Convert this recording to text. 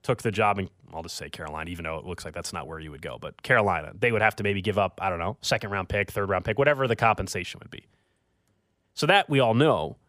took the job in, I'll just say Carolina, even though it looks like that's not where you would go, but Carolina, they would have to maybe give up, I don't know, second round pick, third round pick, whatever the compensation would be. So that we all know.